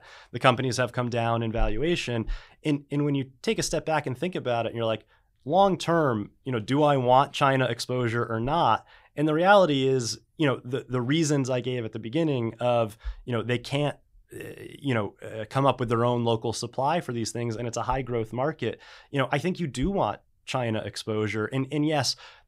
the companies have come down in valuation. And, and when you take a step back and think about it, and you're like, long term, you know, do I want China exposure or not? And the reality is, you know, the, the reasons I gave at the beginning of, you know, they can't, you know, come up with their own local supply for these things, and it's a high growth market. You know, I think you do want China exposure, and and yes,